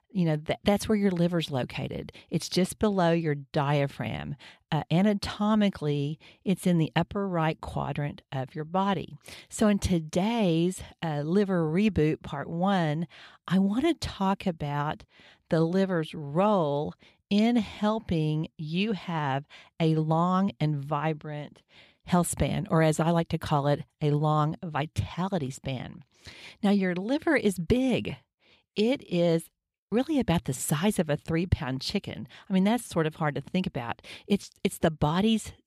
you know, that, that's where your liver's located. it's just below your diaphragm. Uh, anatomically, it's in the upper right quadrant of your body. so in today's uh, liver reboot part one, i want to talk about the liver's role in helping you have a long and vibrant health span, or as i like to call it, a long vitality span. now, your liver is big. it is. Really about the size of a three-pound chicken. I mean, that's sort of hard to think about. It's it's the body's